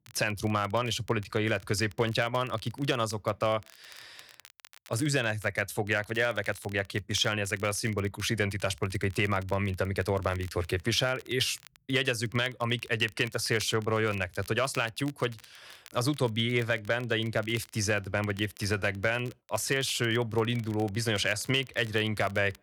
centrumában és a politikai élet középpontjában, akik ugyanazokat a az üzeneteket fogják, vagy elveket fogják képviselni ezekben a szimbolikus identitáspolitikai témákban, mint amiket Orbán Viktor képvisel, és jegyezzük meg, amik egyébként a szélső jobbról jönnek. Tehát, hogy azt látjuk, hogy az utóbbi években, de inkább évtizedben vagy évtizedekben a szélső jobbról induló bizonyos eszmék egyre inkább